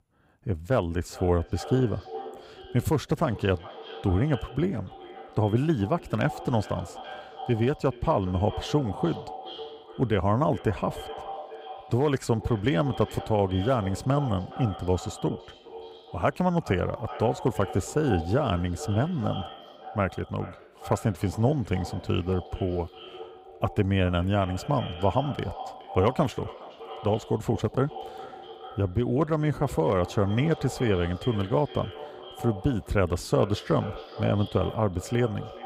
är väldigt svår att beskriva. Min första tanke är att då är det inga problem. Då har vi livakten efter någonstans. Vi vet ju att Palme har personskydd och det har han alltid haft. Då var liksom problemet att få tag i gärningsmännen inte var så stort. Och här kan man notera att Dalsgård faktiskt säger gärningsmännen märkligt nog fast det inte finns någonting som tyder på att det är mer än en järningsman. vad han vet. Vad jag kan förstå. Dalsgård fortsätter. Jag beordrar min chaufför att köra ner till Sveavägen Tunnelgatan för att biträda Söderström med eventuell arbetsledning.